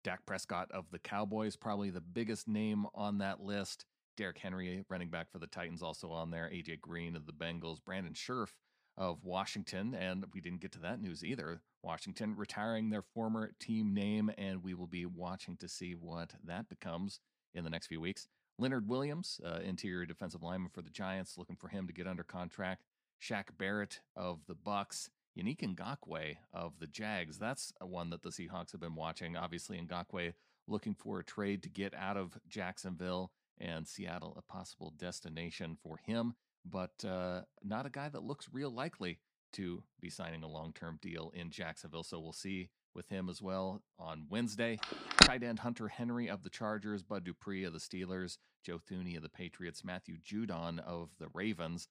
Dak Prescott of the Cowboys, probably the biggest name on that list. Derrick Henry, running back for the Titans, also on there. AJ Green of the Bengals. Brandon Scherf of Washington. And we didn't get to that news either. Washington retiring their former team name. And we will be watching to see what that becomes in the next few weeks. Leonard Williams, uh, interior defensive lineman for the Giants, looking for him to get under contract. Shaq Barrett of the Bucks. Yannick Ngakwe of the Jags. That's one that the Seahawks have been watching. Obviously, Ngakwe looking for a trade to get out of Jacksonville and Seattle a possible destination for him, but uh, not a guy that looks real likely to be signing a long term deal in Jacksonville. So we'll see with him as well on Wednesday. Tight end Hunter Henry of the Chargers, Bud Dupree of the Steelers, Joe Thuney of the Patriots, Matthew Judon of the Ravens,